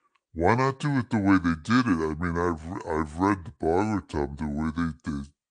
Why not do it the way they did it? I mean, I've, I've read the Bhagavatam the way they did,